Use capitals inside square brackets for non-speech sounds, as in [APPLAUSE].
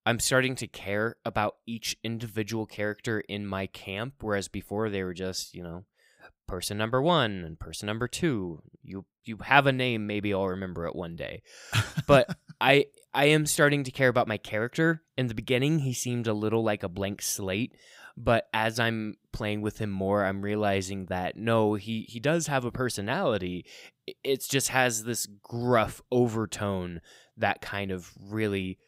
I'm starting to care about each individual character in my camp, whereas before they were just you know, person number one and person number two. You you have a name, maybe I'll remember it one day, but. [LAUGHS] I, I am starting to care about my character. In the beginning, he seemed a little like a blank slate. But as I'm playing with him more, I'm realizing that no, he, he does have a personality. It just has this gruff overtone that kind of really,